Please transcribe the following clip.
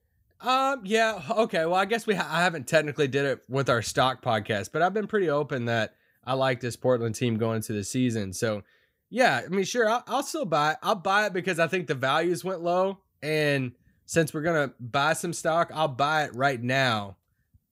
Um. Uh, yeah. Okay. Well, I guess we. Ha- I haven't technically did it with our stock podcast, but I've been pretty open that I like this Portland team going into the season. So, yeah. I mean, sure. I'll, I'll still buy. It. I'll buy it because I think the values went low, and since we're gonna buy some stock, I'll buy it right now,